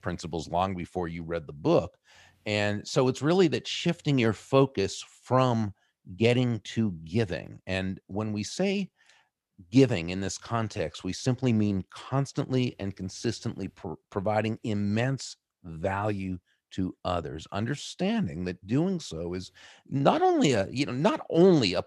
principles long before you read the book. And so it's really that shifting your focus from getting to giving. And when we say giving in this context, we simply mean constantly and consistently pro- providing immense value. To others, understanding that doing so is not only a you know not only a